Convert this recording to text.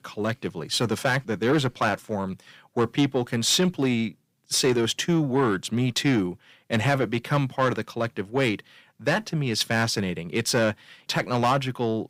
collectively. So the fact that there is a platform where people can simply say those two words, me too, and have it become part of the collective weight, that to me is fascinating. It's a technological